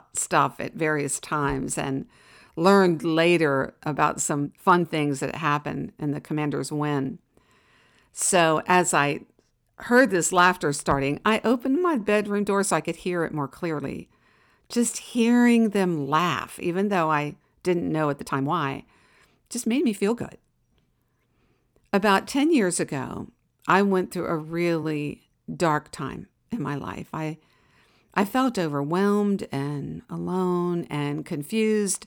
stuff at various times, and learned later about some fun things that happened in the commander's win. So, as I heard this laughter starting, I opened my bedroom door so I could hear it more clearly. Just hearing them laugh, even though I didn't know at the time why, just made me feel good. About 10 years ago, I went through a really dark time in my life. I I felt overwhelmed and alone and confused